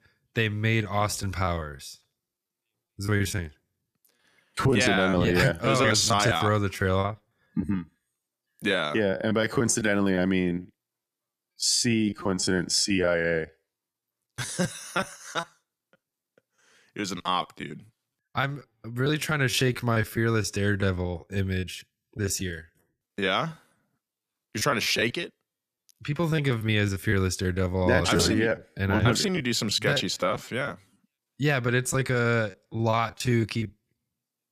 they made Austin Powers. Is what you're saying. Coincidentally, yeah. yeah. It was like oh, a sigh to off. throw the trail off. Mm-hmm. Yeah. Yeah, and by coincidentally I mean C coincidence C I A. It was an op, dude. I'm really trying to shake my fearless daredevil image this year. Yeah? You're trying to shake it? People think of me as a fearless daredevil. All I've seen, yeah, and well, I've I seen heard. you do some sketchy but, stuff. Yeah. Yeah, but it's like a lot to keep